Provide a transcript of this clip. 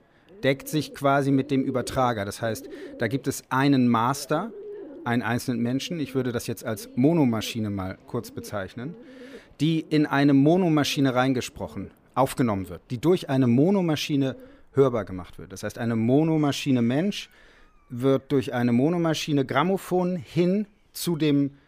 deckt sich quasi mit dem Übertrager. Das heißt, da gibt es einen Master, einen einzelnen Menschen, ich würde das jetzt als Monomaschine mal kurz bezeichnen, die in eine Monomaschine reingesprochen. Aufgenommen wird, die durch eine Monomaschine hörbar gemacht wird. Das heißt, eine Monomaschine Mensch wird durch eine Monomaschine Grammophon hin zu dem